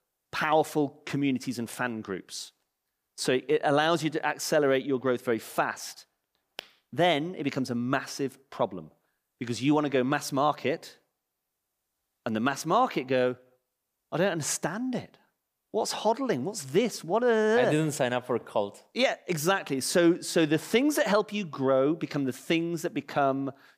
powerful communities and fan groups so it allows you to accelerate your growth very fast then it becomes a massive problem because you want to go mass market and the mass market go I don't understand it what's huddling what's this what earth? I didn't sign up for a cult yeah exactly so so the things that help you grow become the things that become